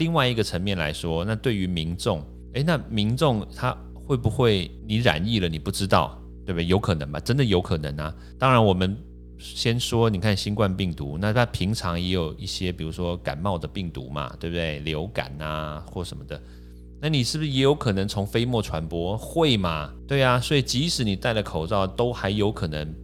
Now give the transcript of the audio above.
外一个层面来说，那对于民众，诶、欸，那民众他会不会你染疫了你不知道，对不对？有可能吧，真的有可能啊。当然我们。先说，你看新冠病毒，那它平常也有一些，比如说感冒的病毒嘛，对不对？流感啊，或什么的，那你是不是也有可能从飞沫传播？会嘛？对啊，所以即使你戴了口罩，都还有可能